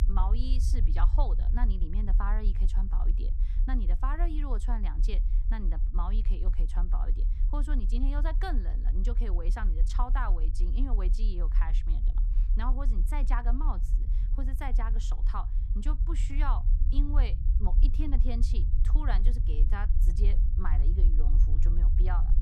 毛衣是比较厚的，那你里面的发热衣可以穿薄一点。那你的发热衣如果穿两件，那你的毛衣可以又可以穿薄一点。或者说你今天又在更冷了，你就可以围上你的超大围巾，因为围巾也有 cashmere 的嘛。然后或者你再加个帽子，或者再加个手套，你就不需要因为某一天的天气突然就是给他直接买了一个羽绒服就没有必要